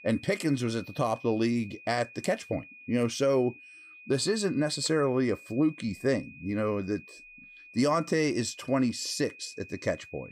and Pickens was at the top of the league at the catch point. You know, so. This isn't necessarily a fluky thing. You know, that Deontay is 26th at the catch